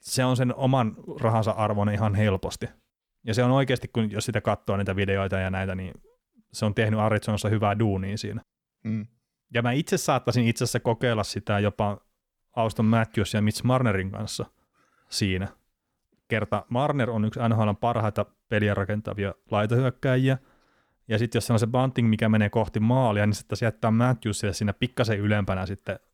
se on sen oman rahansa arvon ihan helposti. Ja se on oikeasti, kun jos sitä katsoo niitä videoita ja näitä, niin se on tehnyt Arizonassa hyvää duunia siinä. Mm. Ja mä itse saattaisin itse asiassa kokeilla sitä jopa Auston Matthews ja Mitch Marnerin kanssa siinä. Kerta Marner on yksi NHL parhaita pelien rakentavia laitohyökkäjiä. Ja sitten jos on se bunting, mikä menee kohti maalia, niin sitten jättää Matthews sinne siinä pikkasen ylempänä sitten